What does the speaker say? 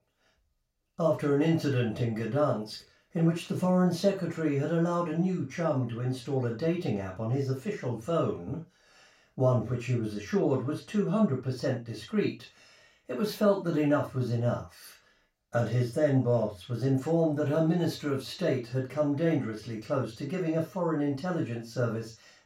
After an incident in Gdansk in which the foreign secretary had allowed a new chum to install a dating app on his official phone, one which he was assured was 200% discreet, it was felt that enough was enough, and his then boss was informed that her Minister of State had come dangerously close to giving a foreign intelligence service